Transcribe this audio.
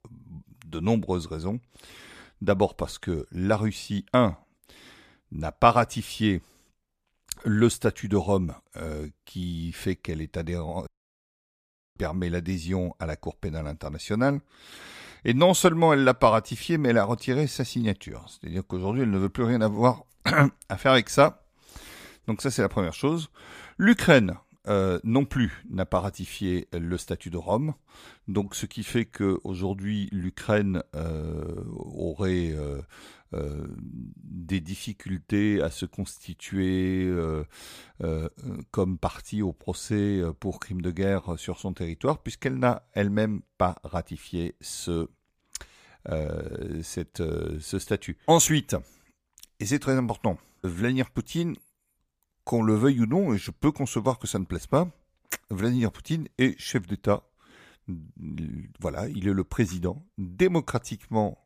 de nombreuses raisons. D'abord parce que la Russie 1 n'a pas ratifié le statut de Rome euh, qui fait qu'elle est adhérente permet l'adhésion à la cour pénale internationale et non seulement elle l'a pas ratifié mais elle a retiré sa signature c'est-à-dire qu'aujourd'hui elle ne veut plus rien avoir à faire avec ça donc ça c'est la première chose l'Ukraine euh, non plus n'a pas ratifié le statut de Rome donc ce qui fait que aujourd'hui l'Ukraine euh, aurait euh, euh, des difficultés à se constituer euh, euh, comme partie au procès pour crimes de guerre sur son territoire puisqu'elle n'a elle-même pas ratifié ce, euh, cette, euh, ce statut. Ensuite, et c'est très important, Vladimir Poutine, qu'on le veuille ou non, et je peux concevoir que ça ne plaise pas, Vladimir Poutine est chef d'État, voilà, il est le président démocratiquement